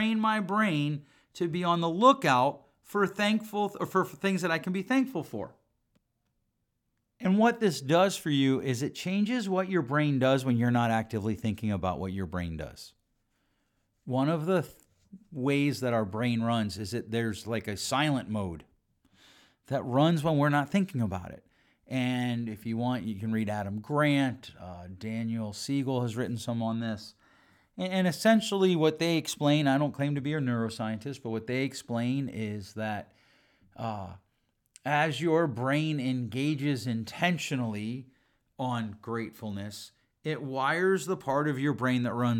my brain to be on the lookout for thankful th- or for things that i can be thankful for and what this does for you is it changes what your brain does when you're not actively thinking about what your brain does. One of the th- ways that our brain runs is that there's like a silent mode that runs when we're not thinking about it. And if you want, you can read Adam Grant, uh, Daniel Siegel has written some on this. And, and essentially, what they explain I don't claim to be a neuroscientist, but what they explain is that. Uh, as your brain engages intentionally on gratefulness, it wires the part of your brain that